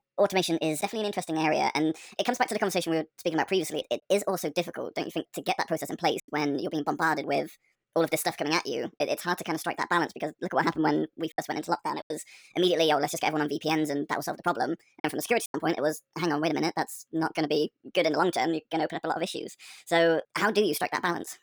automation is definitely an interesting area. and it comes back to the conversation we were speaking about previously. it is also difficult, don't you think, to get that process in place when you're being bombarded with all of this stuff coming at you. It, it's hard to kind of strike that balance because look at what happened when we first went into lockdown. it was, Immediately, oh, let's just get everyone on VPNs and that will solve the problem. And then from a the security standpoint, it was, hang on, wait a minute, that's not going to be good in the long term. You're going to open up a lot of issues. So, how do you strike that balance?